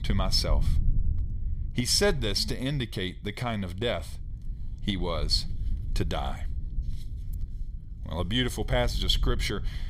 to myself he said this to indicate the kind of death he was to die well a beautiful passage of scripture.